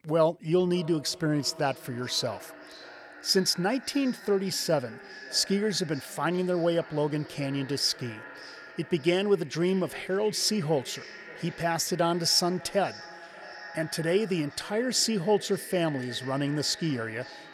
well, you'll need to experience that for yourself. Since 1937, skiers have been finding their way up Logan Canyon to ski. It began with a dream of Harold Seeholzer. He passed it on to son Ted. And today, the entire Seeholzer family is running the ski area,